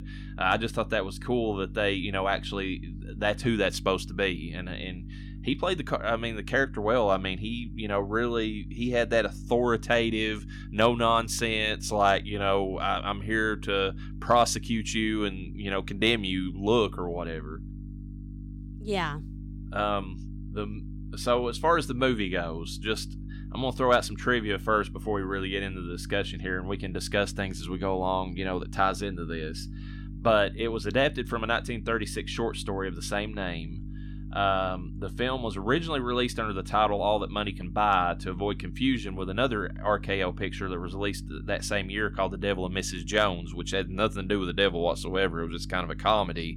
I just thought that was cool that they you know actually that's who that's supposed to be and and he played the I mean the character well. I mean he you know really he had that authoritative no nonsense like you know I, I'm here to prosecute you and you know condemn you look or whatever. Yeah. Um. The so as far as the movie goes, just I'm gonna throw out some trivia first before we really get into the discussion here, and we can discuss things as we go along. You know that ties into this. But it was adapted from a 1936 short story of the same name. Um, the film was originally released under the title All That Money Can Buy to avoid confusion with another RKO picture that was released that same year called The Devil and Mrs. Jones, which had nothing to do with the devil whatsoever. It was just kind of a comedy.